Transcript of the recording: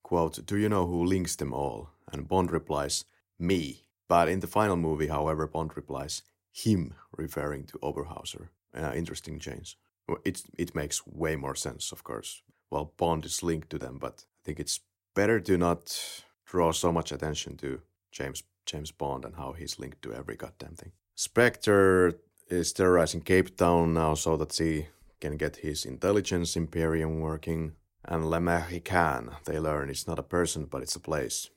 quote do you know who links them all and bond replies me but in the final movie however bond replies him referring to oberhauser uh, interesting change it, it makes way more sense of course well bond is linked to them but i think it's Better to not draw so much attention to James James Bond and how he's linked to every goddamn thing. Spectre is terrorizing Cape Town now so that he can get his intelligence imperium working. And L'American, they learn it's not a person, but it's a place.